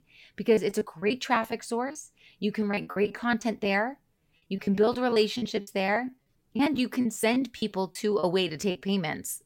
Because it's a great traffic source. You can write great content there. You can build relationships there and you can send people to a way to take payments